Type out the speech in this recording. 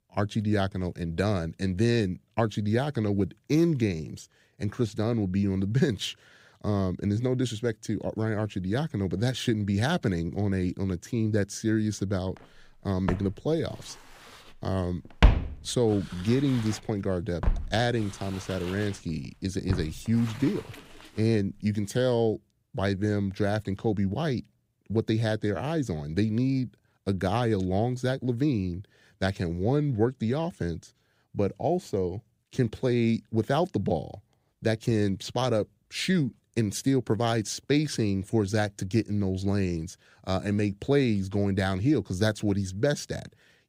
Archie Diacono and Dunn, and then Archie Diacono would end games and Chris Dunn would be on the bench. Um, and there's no disrespect to Ryan Diacono but that shouldn't be happening on a on a team that's serious about um, making the playoffs. Um, so, getting this point guard depth, adding Thomas Adoransky is a, is a huge deal. And you can tell by them drafting Kobe White what they had their eyes on. They need a guy along Zach Levine that can one work the offense, but also can play without the ball, that can spot up shoot. And still provide spacing for Zach to get in those lanes uh, and make plays going downhill because that's what he's best at.